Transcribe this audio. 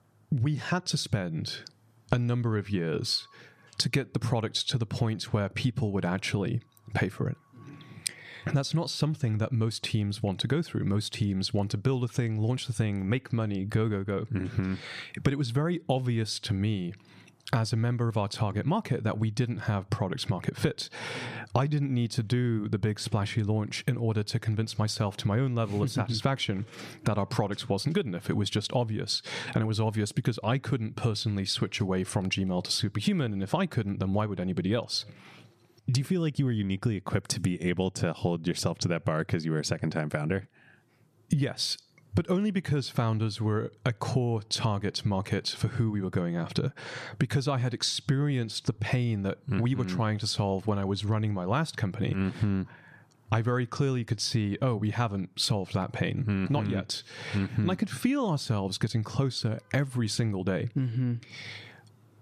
we had to spend Number of years to get the product to the point where people would actually pay for it. That's not something that most teams want to go through. Most teams want to build a thing, launch the thing, make money, go, go, go. Mm -hmm. But it was very obvious to me as a member of our target market that we didn't have product market fit. I didn't need to do the big splashy launch in order to convince myself to my own level of satisfaction. That our products wasn't good enough. It was just obvious. And it was obvious because I couldn't personally switch away from Gmail to superhuman. And if I couldn't, then why would anybody else? Do you feel like you were uniquely equipped to be able to hold yourself to that bar because you were a second time founder? Yes, but only because founders were a core target market for who we were going after. Because I had experienced the pain that mm-hmm. we were trying to solve when I was running my last company. Mm-hmm. I very clearly could see oh we haven't solved that pain mm-hmm. not yet mm-hmm. and I could feel ourselves getting closer every single day